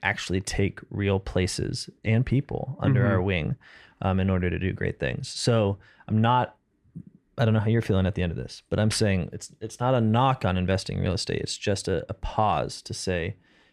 actually take real places and people under mm-hmm. our wing um, in order to do great things. So I'm not. I don't know how you're feeling at the end of this, but I'm saying it's it's not a knock on investing in real estate. It's just a, a pause to say,